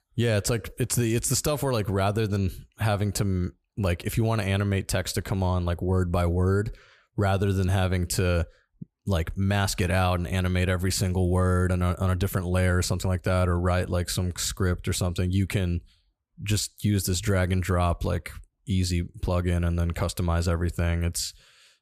yeah it's like it's the it's the stuff where like rather than having to m- like if you want to animate text to come on like word by word rather than having to like mask it out and animate every single word a, on a different layer or something like that or write like some script or something you can just use this drag and drop like easy plugin and then customize everything it's